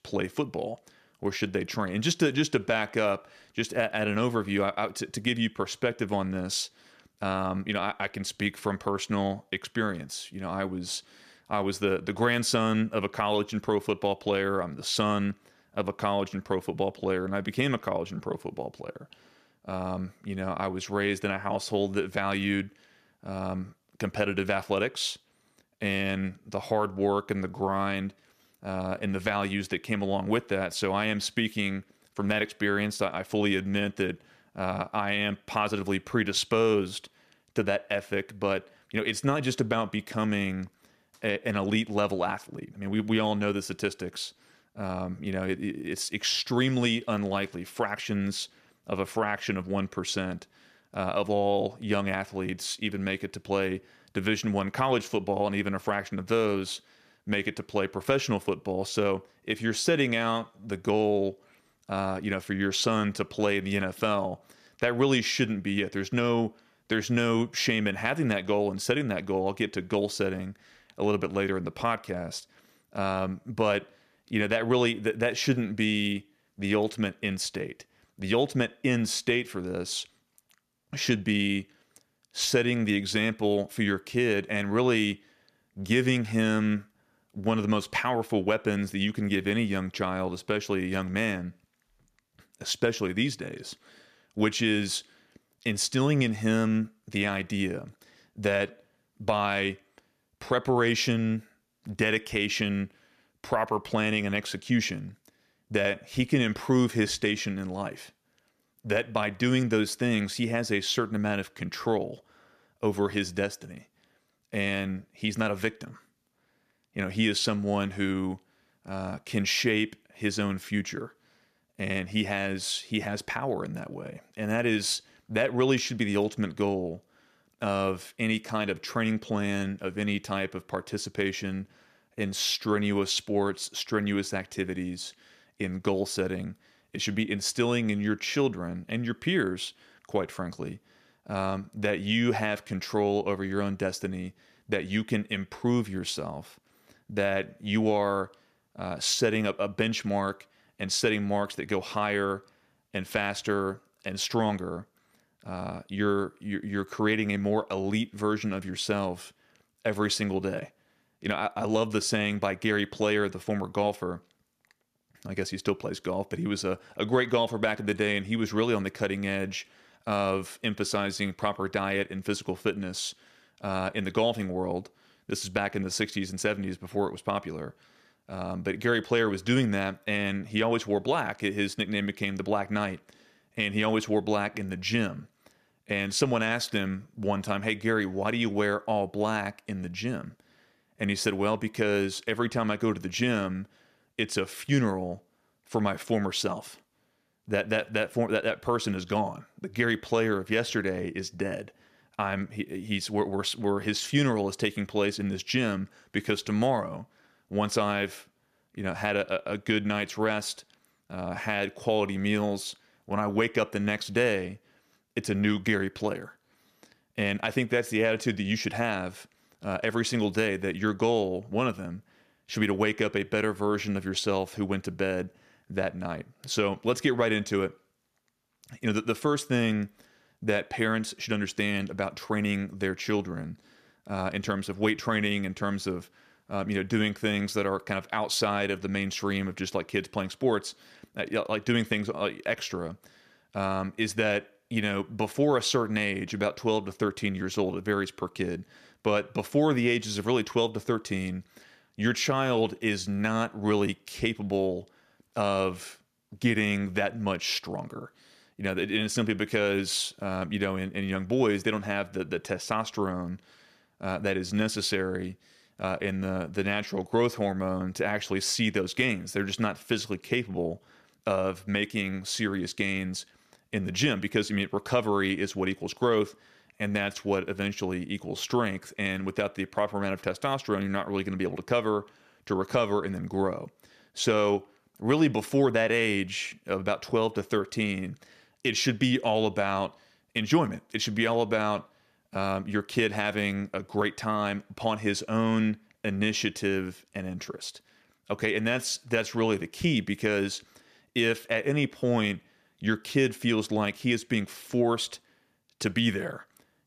play football or should they train? And just to just to back up, just at an overview I, I, to, to give you perspective on this, um, you know I, I can speak from personal experience. You know I was I was the the grandson of a college and pro football player. I'm the son of a college and pro football player, and I became a college and pro football player. Um, you know I was raised in a household that valued um, competitive athletics. And the hard work and the grind, uh, and the values that came along with that. So I am speaking from that experience. I fully admit that uh, I am positively predisposed to that ethic. But you know, it's not just about becoming a, an elite level athlete. I mean, we, we all know the statistics. Um, you know, it, it's extremely unlikely. Fractions of a fraction of one percent uh, of all young athletes even make it to play. Division one college football and even a fraction of those make it to play professional football. So if you're setting out the goal uh, you know for your son to play the NFL, that really shouldn't be it. There's no there's no shame in having that goal and setting that goal. I'll get to goal setting a little bit later in the podcast. Um, but you know that really th- that shouldn't be the ultimate end state. The ultimate end state for this should be, setting the example for your kid and really giving him one of the most powerful weapons that you can give any young child especially a young man especially these days which is instilling in him the idea that by preparation dedication proper planning and execution that he can improve his station in life that by doing those things, he has a certain amount of control over his destiny. And he's not a victim. You know, he is someone who uh, can shape his own future. And he has, he has power in that way. And that is that really should be the ultimate goal of any kind of training plan, of any type of participation in strenuous sports, strenuous activities, in goal setting it should be instilling in your children and your peers quite frankly um, that you have control over your own destiny that you can improve yourself that you are uh, setting up a benchmark and setting marks that go higher and faster and stronger uh, you're, you're creating a more elite version of yourself every single day you know i, I love the saying by gary player the former golfer I guess he still plays golf, but he was a, a great golfer back in the day. And he was really on the cutting edge of emphasizing proper diet and physical fitness uh, in the golfing world. This is back in the 60s and 70s before it was popular. Um, but Gary Player was doing that and he always wore black. His nickname became the Black Knight. And he always wore black in the gym. And someone asked him one time, Hey, Gary, why do you wear all black in the gym? And he said, Well, because every time I go to the gym, it's a funeral for my former self. That, that, that, form, that, that person is gone. The Gary player of yesterday is dead. I'm, he, he's we're, we're, we're, his funeral is taking place in this gym because tomorrow, once I've you know had a, a good night's rest, uh, had quality meals, when I wake up the next day, it's a new Gary player. And I think that's the attitude that you should have uh, every single day that your goal, one of them, should be to wake up a better version of yourself who went to bed that night. So let's get right into it. You know, the, the first thing that parents should understand about training their children uh, in terms of weight training, in terms of um, you know doing things that are kind of outside of the mainstream of just like kids playing sports, uh, you know, like doing things extra, um, is that you know before a certain age, about 12 to 13 years old, it varies per kid, but before the ages of really 12 to 13 your child is not really capable of getting that much stronger you know and it's simply because um, you know in, in young boys they don't have the, the testosterone uh, that is necessary uh, in the, the natural growth hormone to actually see those gains they're just not physically capable of making serious gains in the gym because i mean recovery is what equals growth and that's what eventually equals strength and without the proper amount of testosterone you're not really going to be able to cover to recover and then grow so really before that age of about 12 to 13 it should be all about enjoyment it should be all about um, your kid having a great time upon his own initiative and interest okay and that's, that's really the key because if at any point your kid feels like he is being forced to be there